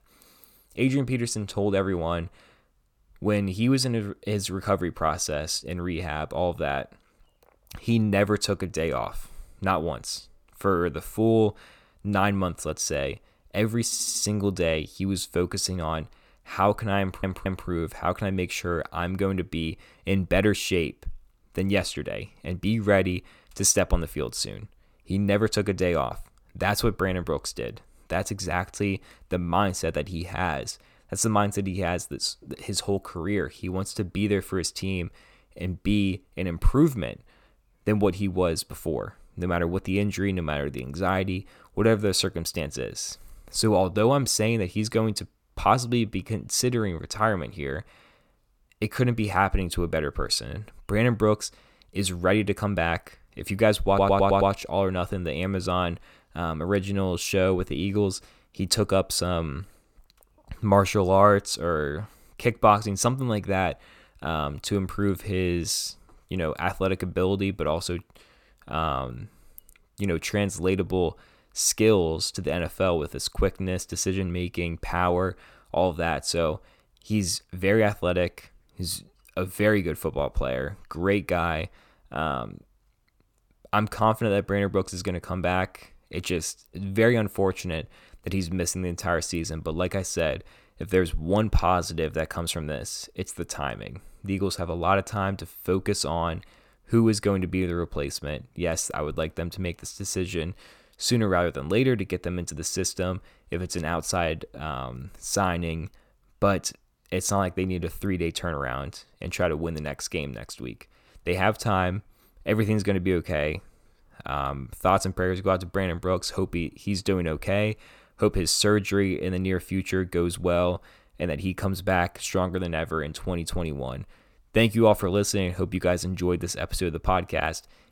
Adrian Peterson told everyone when he was in his recovery process and rehab, all of that, he never took a day off, not once, for the full nine months, let's say every single day he was focusing on how can i improve how can i make sure i'm going to be in better shape than yesterday and be ready to step on the field soon he never took a day off that's what brandon brooks did that's exactly the mindset that he has that's the mindset he has this his whole career he wants to be there for his team and be an improvement than what he was before no matter what the injury no matter the anxiety whatever the circumstance is so, although I'm saying that he's going to possibly be considering retirement here, it couldn't be happening to a better person. Brandon Brooks is ready to come back. If you guys watch All or Nothing, the Amazon um, original show with the Eagles, he took up some martial arts or kickboxing, something like that, um, to improve his, you know, athletic ability, but also, um, you know, translatable. Skills to the NFL with his quickness, decision making, power, all of that. So he's very athletic. He's a very good football player, great guy. Um, I'm confident that Brainerd Brooks is going to come back. It's just very unfortunate that he's missing the entire season. But like I said, if there's one positive that comes from this, it's the timing. The Eagles have a lot of time to focus on who is going to be the replacement. Yes, I would like them to make this decision. Sooner rather than later, to get them into the system if it's an outside um, signing. But it's not like they need a three day turnaround and try to win the next game next week. They have time. Everything's going to be okay. Um, thoughts and prayers go out to Brandon Brooks. Hope he, he's doing okay. Hope his surgery in the near future goes well and that he comes back stronger than ever in 2021. Thank you all for listening. Hope you guys enjoyed this episode of the podcast.